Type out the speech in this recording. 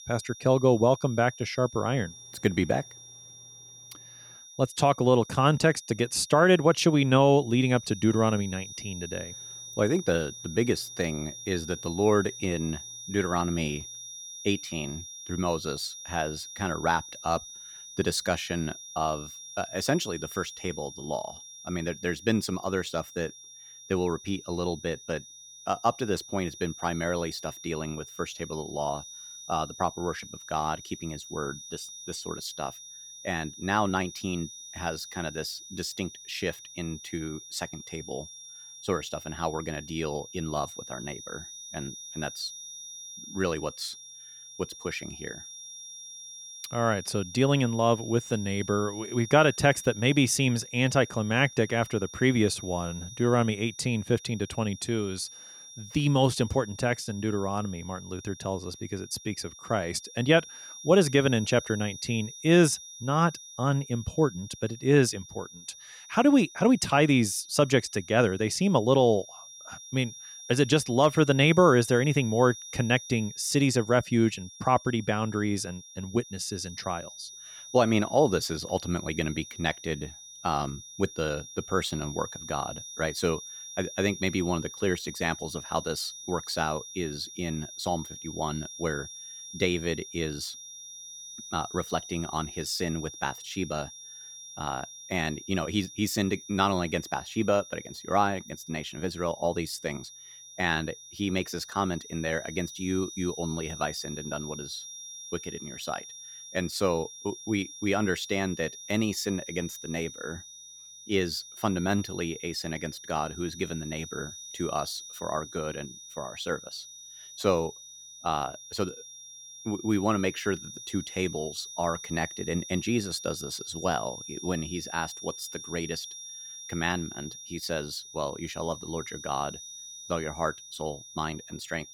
Pastor Kilgo, welcome back to Sharper Iron. It's good to be back let's talk a little context to get started what should we know leading up to deuteronomy 19 today well i think the, the biggest thing is that the lord in deuteronomy 18 through moses has kind of wrapped up the discussion of uh, essentially the first table of the law i mean there, there's been some other stuff that that will repeat a little bit but uh, up to this point it's been primarily stuff dealing with first table of the law uh, the proper worship of god keeping his word this, this sort of stuff and now 19 has kind of this distinct shift into second table sort of stuff and how we're going to deal in love with our neighbor and and that's really what's what's pushing here all right so dealing in love with the neighbor we've got a text that maybe seems anticlimactic after the previous one Deuteronomy 18 15 to 22 is the most important text in Deuteronomy, Martin Luther tells us, because it speaks of Christ. And yet what is given in chapter 19 is not unimportant, but it is important. How do we how do we tie these subjects together? They seem a little I mean, is it just love for the neighbor, or is there anything more connecting cities of refuge and property boundaries and, and witnesses and trials? Well, I mean, all of this is ultimately going to be connected. Um, with the the person and work of god right so I, th- I think maybe one of the clearest examples of how this works out is in psalm 51 where david is uh, reflecting on his sin with bathsheba uh, and you know he's he sinned not only against bathsheba but against uriah against the nation of israel all these things and he makes this comment in there against you you only have i sinned and done what is wicked in your sight and so we we understand that any sin against the neighbor is fundamentally a sin against god who has given the neighbor to us for our good and for our service so uh, so th- we want to make sure that the two tables are connected and and jesus does this as well when he's asked what's the greatest commandment he says well you shall love the lord your god Though your heart, soul, mind, and strength,